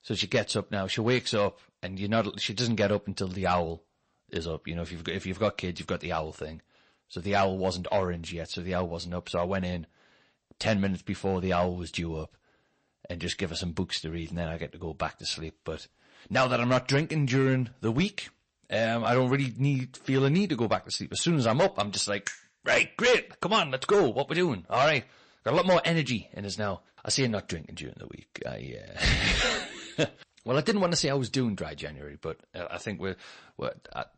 so she gets up now she wakes up and you not she doesn't get up until the owl is up. you know if you've, got, if you've got kids, you've got the owl thing, so the owl wasn't orange yet, so the owl wasn't up, so I went in ten minutes before the owl was due up and just give her some books to read and then I get to go back to sleep. but now that I'm not drinking during the week. Um, i don't really need feel a need to go back to sleep as soon as i'm up i'm just like right great come on let's go what we're doing all right got a lot more energy in us now i say I'm not drinking during the week i uh... well i didn't want to say i was doing dry january but i think we're, we're uh,